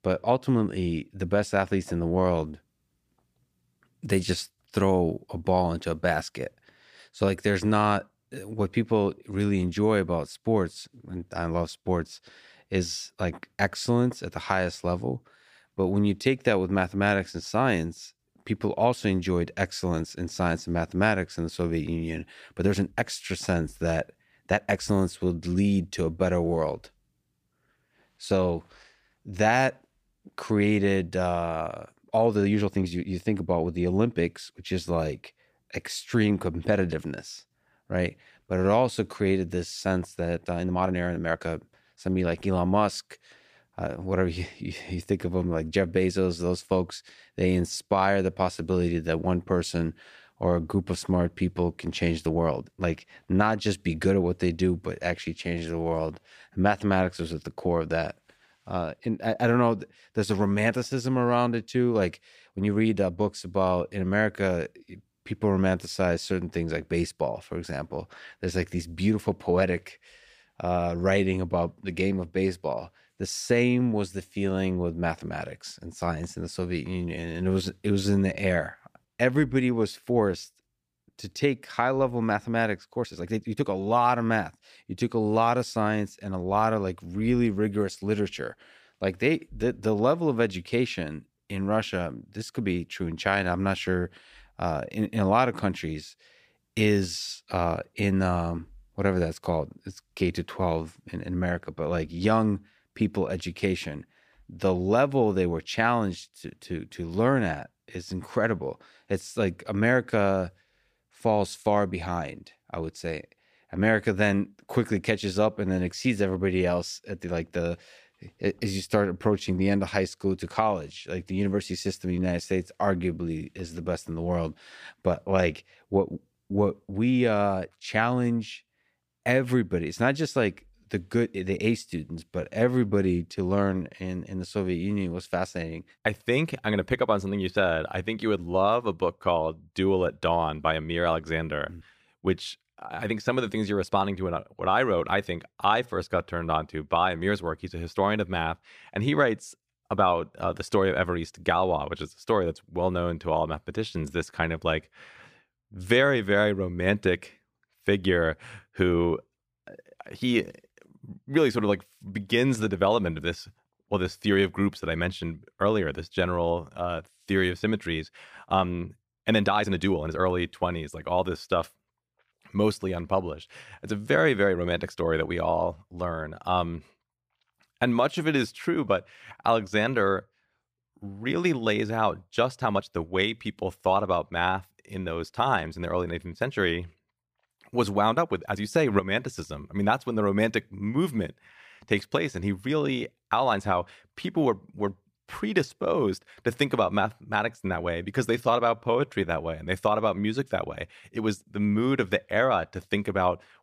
but ultimately the best athletes in the world they just throw a ball into a basket so like there's not what people really enjoy about sports and i love sports is like excellence at the highest level but when you take that with mathematics and science People also enjoyed excellence in science and mathematics in the Soviet Union, but there's an extra sense that that excellence would lead to a better world. So that created uh, all the usual things you, you think about with the Olympics, which is like extreme competitiveness, right? But it also created this sense that uh, in the modern era in America, somebody like Elon Musk. Uh, whatever you, you, you think of them, like Jeff Bezos, those folks, they inspire the possibility that one person or a group of smart people can change the world. Like, not just be good at what they do, but actually change the world. And mathematics is at the core of that. Uh, and I, I don't know, there's a romanticism around it too. Like, when you read uh, books about, in America, people romanticize certain things like baseball, for example. There's like these beautiful poetic uh, writing about the game of baseball the same was the feeling with mathematics and science in the Soviet Union and it was it was in the air. Everybody was forced to take high-level mathematics courses like they, you took a lot of math you took a lot of science and a lot of like really rigorous literature like they the, the level of education in Russia, this could be true in China I'm not sure uh, in, in a lot of countries is uh, in um, whatever that's called it's K to 12 in America but like young, People education, the level they were challenged to, to, to learn at is incredible. It's like America falls far behind, I would say. America then quickly catches up and then exceeds everybody else at the, like the as you start approaching the end of high school to college. Like the university system in the United States arguably is the best in the world. But like what what we uh, challenge everybody. It's not just like, the good, the A students, but everybody to learn in, in the Soviet Union was fascinating. I think I'm going to pick up on something you said. I think you would love a book called Duel at Dawn by Amir Alexander, mm-hmm. which I think some of the things you're responding to in what I wrote, I think I first got turned on to by Amir's work. He's a historian of math and he writes about uh, the story of Everest Galois, which is a story that's well known to all mathematicians. This kind of like very, very romantic figure who he. Really, sort of like begins the development of this, well, this theory of groups that I mentioned earlier, this general uh, theory of symmetries, um, and then dies in a duel in his early 20s, like all this stuff mostly unpublished. It's a very, very romantic story that we all learn. Um, and much of it is true, but Alexander really lays out just how much the way people thought about math in those times, in the early 19th century, was wound up with, as you say, romanticism. I mean, that's when the romantic movement takes place. And he really outlines how people were, were predisposed to think about mathematics in that way, because they thought about poetry that way. And they thought about music that way. It was the mood of the era to think about,